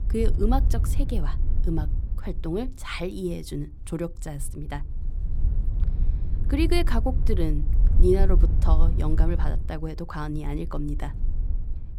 그의 음악적 세계와 음악 활동을 잘 이해해주는 조력자였습니다. 그리그의 가곡들은 니나로부터 영감을 받았다고 해도 과언이 아닐 겁니다.